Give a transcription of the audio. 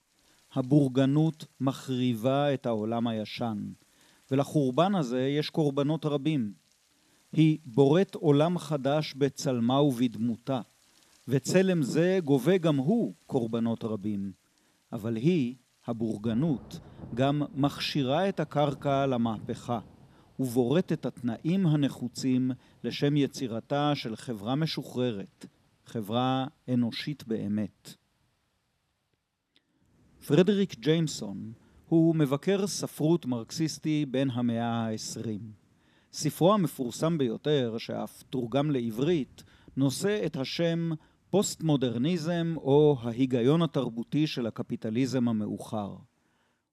הבורגנות מחריבה את העולם הישן, ולחורבן הזה יש קורבנות רבים. היא בורת עולם חדש בצלמה ובדמותה, וצלם זה גובה גם הוא קורבנות רבים. אבל היא, הבורגנות, גם מכשירה את הקרקע למהפכה, ובורת את התנאים הנחוצים לשם יצירתה של חברה משוחררת, חברה אנושית באמת. פרדריק ג'יימסון הוא מבקר ספרות מרקסיסטי בין המאה ה-20. ספרו המפורסם ביותר, שאף תורגם לעברית, נושא את השם "פוסט-מודרניזם או ההיגיון התרבותי של הקפיטליזם המאוחר".